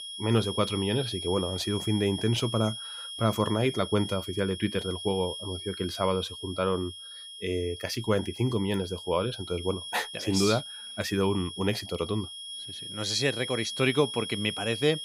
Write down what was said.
menos de 4 millones. Así que bueno, han sido un fin de intenso para, para Fortnite. La cuenta oficial de Twitter del juego anunció que el sábado se juntaron eh, casi 45 millones de jugadores. Entonces, bueno, sin duda ha sido un, un éxito rotundo. Sí, sí. No sé si es récord histórico porque me parece